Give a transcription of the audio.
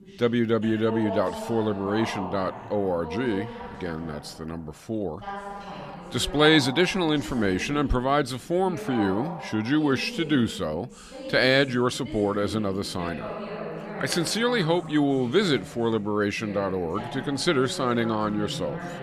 www.forliberation.org. Again, that's the number four. Displays additional information and provides a form for you, should you wish to do so, to add your support as another signer. I sincerely hope you will visit forliberation.org to consider signing on yourself.